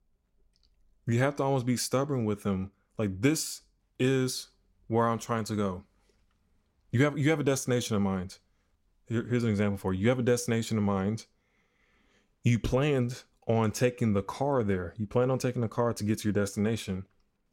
You have to almost be stubborn with them. Like this. Is where I'm trying to go. You have, you have a destination in mind. Here, here's an example for you. you have a destination in mind. You planned on taking the car there. You plan on taking the car to get to your destination,